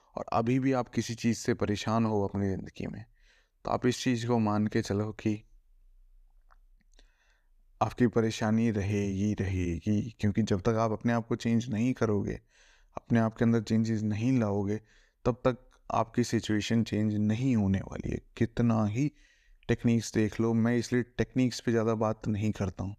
और अभी भी आप किसी चीज़ से परेशान हो अपनी ज़िंदगी में तो आप इस चीज़ को मान के चलो कि आपकी परेशानी रहेगी रहेगी क्योंकि जब तक आप अपने आप को चेंज नहीं करोगे अपने आप के अंदर चेंजेस नहीं लाओगे तब तक आपकी सिचुएशन चेंज नहीं होने वाली है कितना ही टेक्निक्स देख लो मैं इसलिए टेक्निक्स पे ज़्यादा बात नहीं करता हूँ